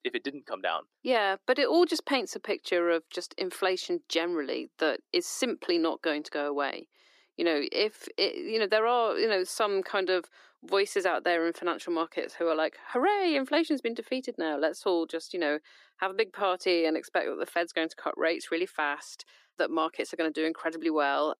if it didn't come down yeah but it all just paints a picture of just inflation generally that is simply not going to go away you know if it you know there are you know some kind of voices out there in financial markets who are like hooray inflation's been defeated now let's all just you know have a big party and expect that the fed's going to cut rates really fast that markets are going to do incredibly well